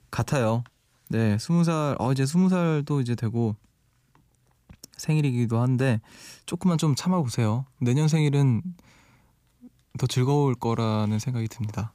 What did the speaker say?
같아요. 네, 스무 살, 어제 스무 살도 이제 되고 생일이기도 한데 조금만 좀 참아보세요. 내년 생일은 더 즐거울 거라는 생각이 듭니다.